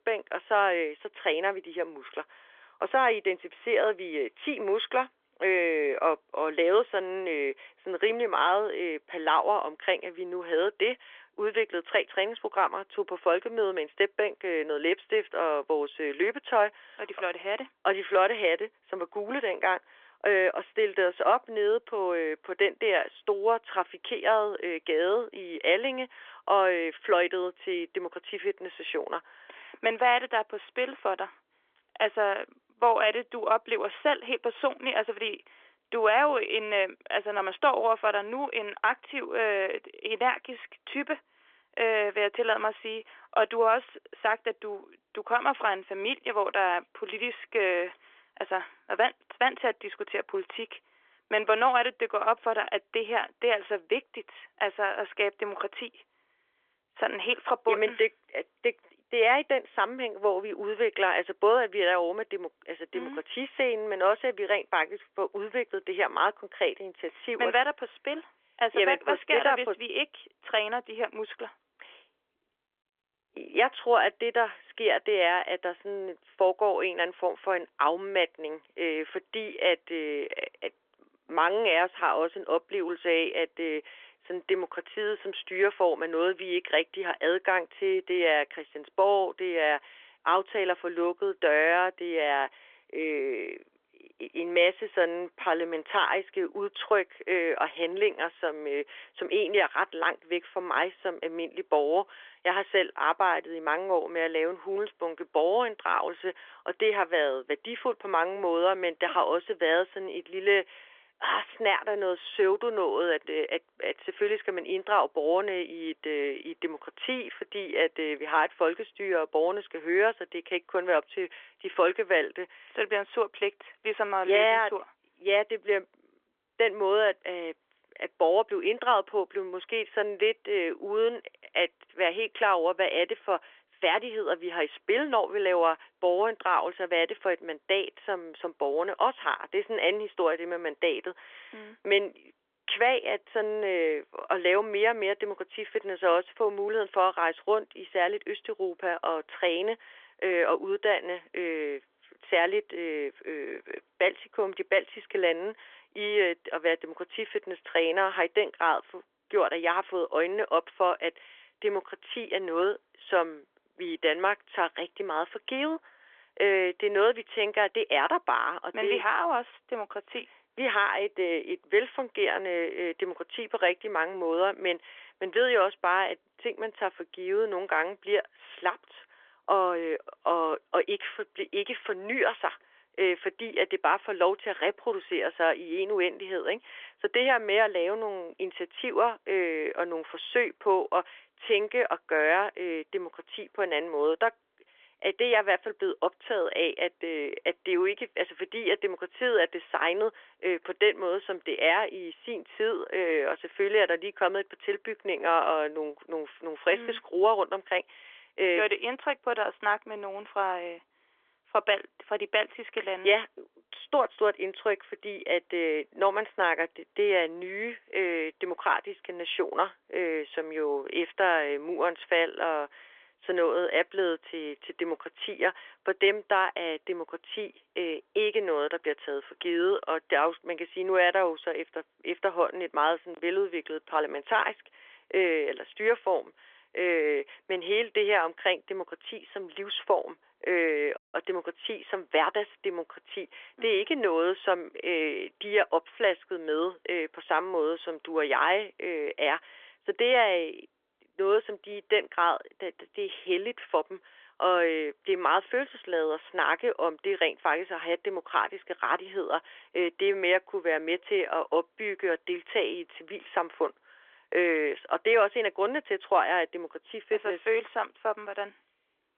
og så, øh, så træner vi de her muskler. Og så har identificeret, vi identificeret øh, 10 muskler øh, og, og lavet sådan, øh, sådan rimelig meget øh, palaver omkring, at vi nu havde det udviklede tre træningsprogrammer, tog på folkemøde med en stepbænk, noget læbstift og vores løbetøj. Og de flotte hatte. Og de flotte hatte, som var gule dengang, og stillede os op nede på, på den der store, trafikerede gade i Allinge, og fløjtede til demokratifitnessstationer. Men hvad er det, der er på spil for dig? Altså, hvor er det, du oplever selv helt personligt, altså fordi du er jo en, altså når man står over for dig nu, en aktiv, øh, energisk type, øh, vil jeg tillade mig at sige. Og du har også sagt, at du, du kommer fra en familie, hvor der er politisk, øh, altså er vant, vant, til at diskutere politik. Men hvornår er det, det går op for dig, at det her, det er altså vigtigt, altså at skabe demokrati? Sådan helt fra bunden? Jamen, det, det, det er i den sammenhæng, hvor vi udvikler, altså både, at vi er der over med demok- altså demokratiscenen, mm-hmm. men også, at vi rent faktisk får udviklet det her meget konkrete initiativ. Men hvad er der på spil? Altså, Jamen, hvad, hvad på sker spil, der, der på... hvis vi ikke træner de her muskler? Jeg tror, at det, der sker, det er, at der sådan foregår en eller anden form for en afmattning, øh, fordi at... Øh, at mange af os har også en oplevelse af, at øh, sådan demokratiet som styreform er noget, vi ikke rigtig har adgang til. Det er Christiansborg, det er aftaler for lukkede døre, det er øh, en masse sådan parlamentariske udtryk øh, og handlinger, som øh, som egentlig er ret langt væk for mig som almindelig borger. Jeg har selv arbejdet i mange år med at lave en hulensbunke borgerinddragelse, og det har været værdifuldt på mange måder, men der har også været sådan et lille har snært der noget søvdonået, at, at, at selvfølgelig skal man inddrage borgerne i et, i demokrati, fordi at, at, vi har et folkestyre, og borgerne skal høre, så det kan ikke kun være op til de folkevalgte. Så det bliver en sur pligt, ligesom at ja, lave en tur? Ja, det bliver den måde, at, at, at borgere bliver inddraget på, bliver måske sådan lidt uh, uden at være helt klar over, hvad er det for færdigheder, vi har i spil, når vi laver og Hvad er det for et mandat, som, som borgerne også har? Det er sådan en anden historie, det med mandatet. Mm. Men kvæg at, sådan, øh, at lave mere og mere demokratifitness og også få muligheden for at rejse rundt i særligt Østeuropa og træne øh, og uddanne øh, særligt øh, Baltikum, de baltiske lande, i øh, at være demokratifitness trænere har i den grad gjort, at jeg har fået øjnene op for, at demokrati er noget, som... Vi i Danmark tager rigtig meget for givet. Det er noget, vi tænker, det er der bare. Og men det, vi har jo også demokrati. Vi har et, et velfungerende demokrati på rigtig mange måder. Men man ved jo også bare, at ting, man tager for givet, nogle gange bliver slapt og, og, og ikke, for, ikke fornyer sig fordi at det bare får lov til at reproducere sig i en uendelighed. Ikke? Så det her med at lave nogle initiativer øh, og nogle forsøg på at tænke og gøre øh, demokrati på en anden måde, der er det, jeg er i hvert fald blevet optaget af, at, øh, at det jo ikke... Altså fordi, at demokratiet er designet øh, på den måde, som det er i sin tid. Øh, og selvfølgelig er der lige kommet et par tilbygninger og nogle, nogle, nogle friske mm. skruer rundt omkring. Gør det indtryk på dig at snakke med nogen fra... Øh fra, Bal- fra de baltiske lande? Ja, stort, stort indtryk, fordi at øh, når man snakker, det, det er nye øh, demokratiske nationer, øh, som jo efter øh, murens fald og sådan noget er blevet til, til demokratier. For dem der er demokrati øh, ikke noget, der bliver taget for givet. Og jo, man kan sige, nu er der jo så efter, efterhånden et meget sådan, veludviklet parlamentarisk øh, eller styreform, øh, men hele det her omkring demokrati som livsform, Øh, og demokrati som hverdagsdemokrati. Det er ikke noget, som øh, de er opflasket med øh, på samme måde, som du og jeg øh, er. Så det er øh, noget, som de i den grad, det, det er heldigt for dem. Og øh, det er meget følelsesladet at snakke om det rent faktisk at have demokratiske rettigheder. Øh, det er med at kunne være med til at opbygge og deltage i et civilsamfund. Øh, og det er også en af grundene til, jeg tror jeg, at demokrati... Findes... Altså følsomt for dem, hvordan...